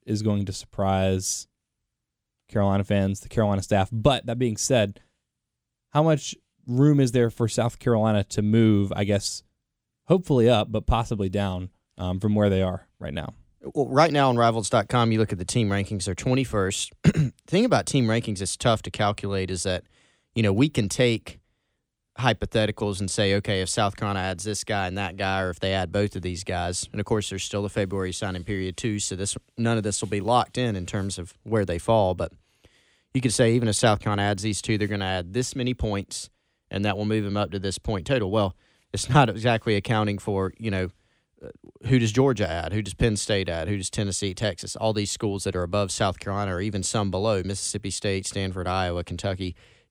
is going to surprise Carolina fans, the Carolina staff. But that being said, how much room is there for South Carolina to move, I guess, hopefully up, but possibly down um, from where they are right now? well right now on rivals.com you look at the team rankings they're 21st the thing about team rankings it's tough to calculate is that you know we can take hypotheticals and say okay if south con adds this guy and that guy or if they add both of these guys and of course there's still the february signing period too so this none of this will be locked in in terms of where they fall but you could say even if south con adds these two they're going to add this many points and that will move them up to this point total well it's not exactly accounting for you know who does Georgia add? Who does Penn State add? Who does Tennessee, Texas? All these schools that are above South Carolina or even some below Mississippi State, Stanford, Iowa, Kentucky.